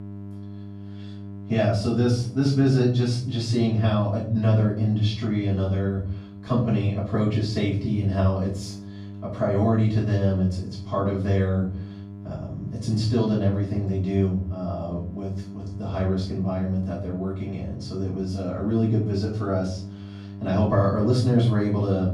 Yeah, so this this visit, just just seeing how another industry, another company approaches safety and how it's a priority to them, it's it's part of their, um, it's instilled in everything they do uh, with with the high risk environment that they're working in. So that was a, a really good visit for us, and I hope our, our listeners were able to